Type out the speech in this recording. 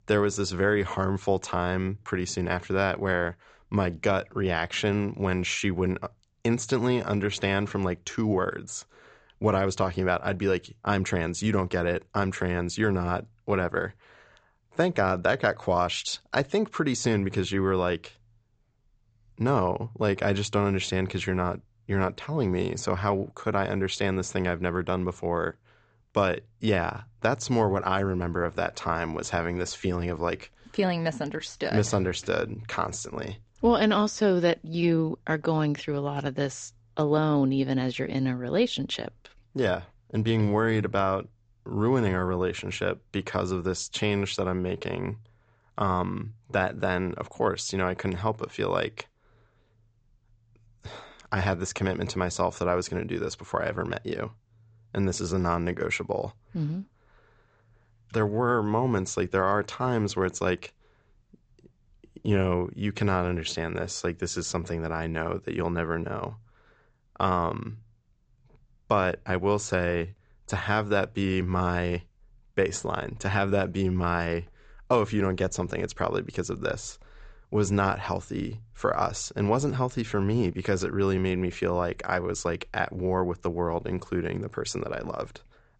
there was this very harmful time pretty soon after that where my gut reaction when she wouldn't instantly understand from like two words what i was talking about i'd be like i'm trans you don't get it i'm trans you're not whatever thank god that got quashed i think pretty soon because you were like no like i just don't understand because you're not you're not telling me so how could i understand this thing i've never done before but yeah that's more what i remember of that time was having this feeling of like feeling misunderstood misunderstood constantly well and also that you are going through a lot of this alone even as you're in a relationship yeah and being worried about ruining our relationship because of this change that i'm making um, that then of course you know i couldn't help but feel like i had this commitment to myself that i was going to do this before i ever met you and this is a non negotiable. Mm-hmm. There were moments, like there are times where it's like, you know, you cannot understand this. Like, this is something that I know that you'll never know. Um, but I will say to have that be my baseline, to have that be my, oh, if you don't get something, it's probably because of this was not healthy for us and wasn't healthy for me because it really made me feel like i was like at war with the world including the person that i loved